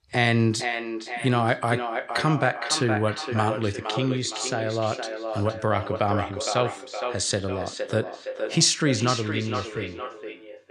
And, you know, I, I come back to what Martin Luther King used to say a lot and what Barack Obama himself has said a lot that history is not a linear thing.